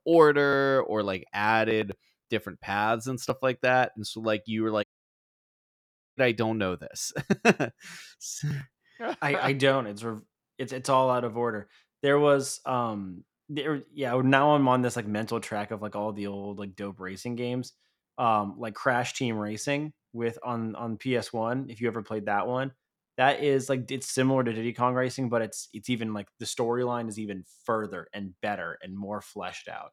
order or like added different paths and stuff like that. And so like you were like, wait, I don't know this. so, I, I don't. It's re- it's it's all out of order. There was um yeah, now I'm on this like mental track of like all the old like dope racing games, um, like Crash Team Racing with on on PS1. If you ever played that one, that is like it's similar to Diddy Kong Racing, but it's it's even like the storyline is even further and better and more fleshed